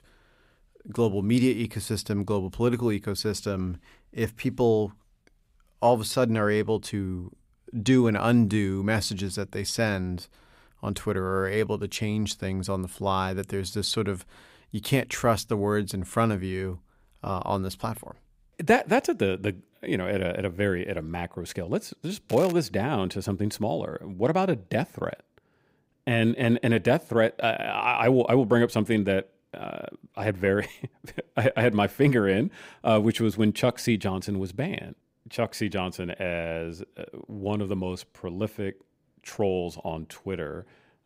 global media ecosystem, global political ecosystem, if people all of a sudden are able to do and undo messages that they send on Twitter, or are able to change things on the fly, that there's this sort of you can't trust the words in front of you uh, on this platform. That that's at the, the you know at a at a very at a macro scale. Let's just boil this down to something smaller. What about a death threat? And, and, and a death threat, I, I, will, I will bring up something that uh, I had very I, I had my finger in, uh, which was when Chuck C. Johnson was banned. Chuck C. Johnson as one of the most prolific trolls on Twitter uh,